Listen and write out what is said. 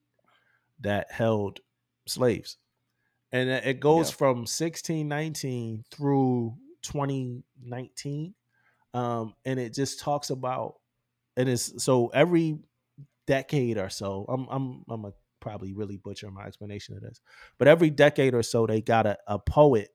that held slaves and it goes yeah. from 1619 through 2019 um, and it just talks about, and it's so every decade or so. I'm, I'm, I'm gonna probably really butchering my explanation of this. But every decade or so, they got a, a poet